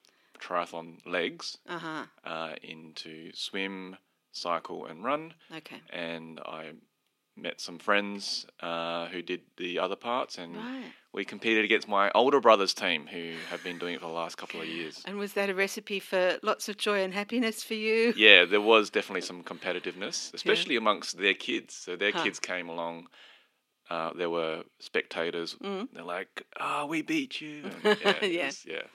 triathlon legs uh-huh. uh, into swim, cycle, and run. Okay, and I. Met some friends uh, who did the other parts, and right. we competed against my older brother's team who have been doing it for the last couple of years. And was that a recipe for lots of joy and happiness for you? Yeah, there was definitely some competitiveness, especially yeah. amongst their kids. So their huh. kids came along, uh, there were spectators. Mm-hmm. They're like, Oh, we beat you. And yeah, just yeah.